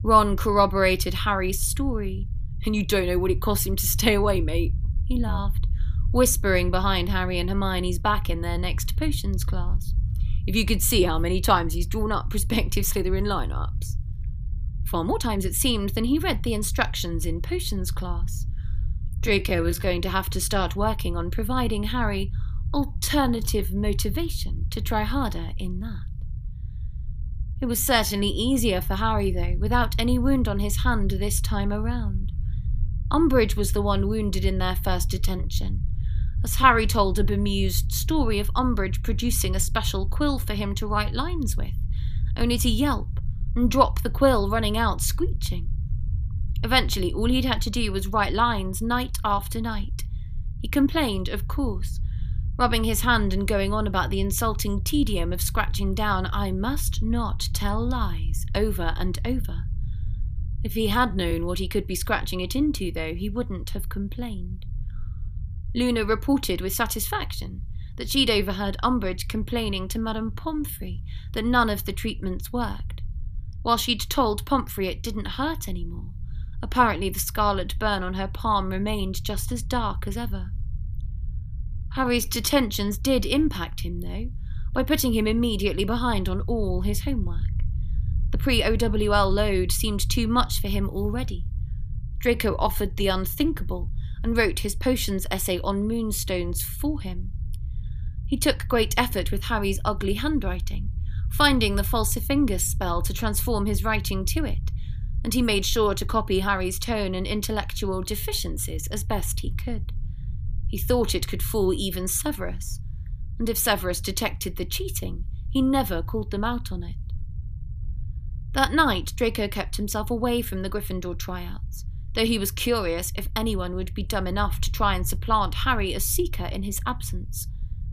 Ron corroborated Harry's story. "'And you don't know what it cost him to stay away, mate,' he laughed. "'whispering behind Harry and Hermione's back in their next potions class. "'If you could see how many times he's drawn up prospective Slytherin line-ups. "'Far more times, it seemed, than he read the instructions in potions class. "'Draco was going to have to start working on providing Harry "'alternative motivation to try harder in that. "'It was certainly easier for Harry, though, "'without any wound on his hand this time around. "'Umbridge was the one wounded in their first detention.' As Harry told a bemused story of Umbridge producing a special quill for him to write lines with, only to yelp and drop the quill running out screeching. Eventually, all he'd had to do was write lines night after night. He complained, of course, rubbing his hand and going on about the insulting tedium of scratching down, I must not tell lies, over and over. If he had known what he could be scratching it into, though, he wouldn't have complained. Luna reported with satisfaction that she'd overheard Umbridge complaining to Madame Pomfrey that none of the treatments worked, while she'd told Pomfrey it didn't hurt any more. Apparently, the scarlet burn on her palm remained just as dark as ever. Harry's detentions did impact him, though, by putting him immediately behind on all his homework. The pre-OWL load seemed too much for him already. Draco offered the unthinkable and wrote his potions essay on moonstones for him he took great effort with harry's ugly handwriting finding the falsifinger spell to transform his writing to it and he made sure to copy harry's tone and intellectual deficiencies as best he could he thought it could fool even severus and if severus detected the cheating he never called them out on it that night draco kept himself away from the gryffindor tryouts though he was curious if anyone would be dumb enough to try and supplant harry as seeker in his absence